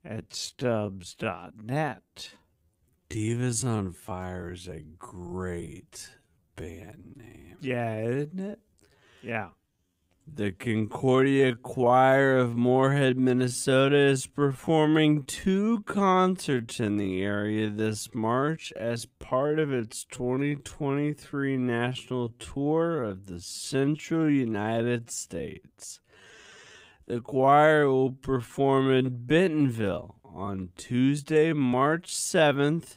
at stubbs.net. Divas on Fire is a great band name. Yeah, isn't it? Yeah. The Concordia Choir of Moorhead, Minnesota is performing two concerts in the area this March as part of its 2023 national tour of the central United States. The choir will perform in Bentonville on Tuesday, March 7th